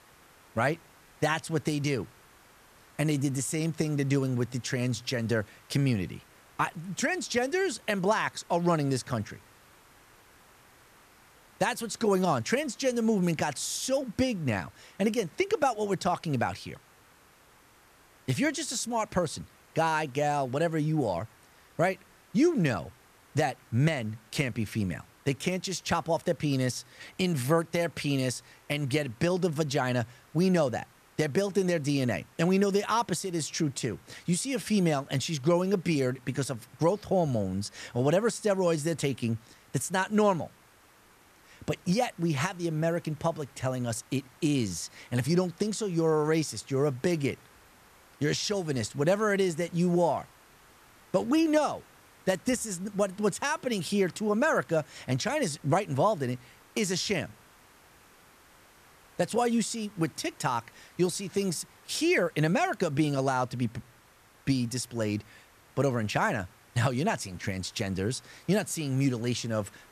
right? That's what they do. And they did the same thing they're doing with the transgender community. I, transgenders and blacks are running this country. That's what's going on. Transgender movement got so big now. And again, think about what we're talking about here. If you're just a smart person, guy, gal, whatever you are, right? You know that men can't be female. They can't just chop off their penis, invert their penis and get build a vagina. We know that. They're built in their DNA. And we know the opposite is true too. You see a female and she's growing a beard because of growth hormones or whatever steroids they're taking. That's not normal. But yet we have the American public telling us it is. And if you don't think so, you're a racist, you're a bigot, you're a chauvinist, whatever it is that you are. But we know that this is what, what's happening here to America, and China's right involved in it, is a sham. That's why you see with TikTok, you'll see things here in America being allowed to be be displayed, but over in China. No, you're not seeing transgenders. You're not seeing mutilation of